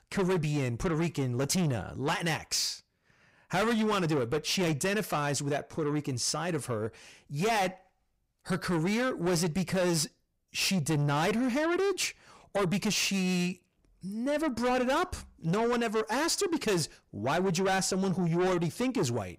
Caribbean, Puerto Rican, Latina, Latinx. However, you want to do it, but she identifies with that Puerto Rican side of her. Yet, her career was it because she denied her heritage or because she never brought it up? No one ever asked her because why would you ask someone who you already think is